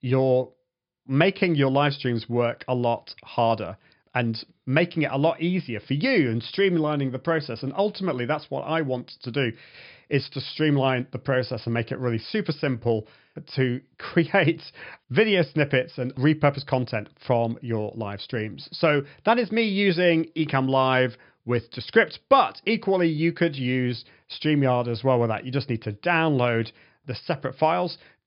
you're making your live streams work a lot harder. And making it a lot easier for you and streamlining the process. And ultimately, that's what I want to do is to streamline the process and make it really super simple to create video snippets and repurpose content from your live streams. So that is me using Ecamm Live with Descript, but equally you could use StreamYard as well with that. You just need to download the separate files,